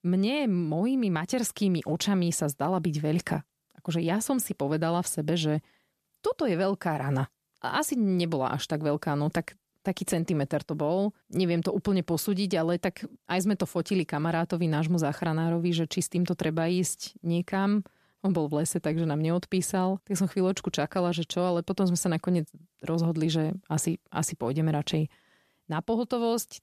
mne mojimi materskými očami sa zdala byť veľká. Akože ja som si povedala v sebe, že toto je veľká rana. A asi nebola až tak veľká, no tak taký centimetr to bol. Neviem to úplne posúdiť, ale tak aj sme to fotili kamarátovi, nášmu záchranárovi, že či s týmto treba ísť niekam. On bol v lese, takže nám neodpísal. Tak som chvíľočku čakala, že čo, ale potom sme sa nakoniec rozhodli, že asi, asi pôjdeme radšej na pohotovosť.